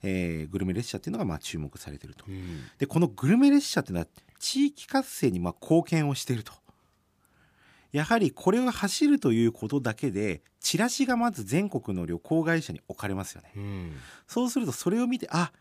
えー、グルメ列車っていうのがまあ注目されていると、うんで。このグルメ列車ってのは地域活性に貢献をしているとやはりこれを走るということだけでチラシがままず全国の旅行会社に置かれますよね、うん、そうするとそれを見てあ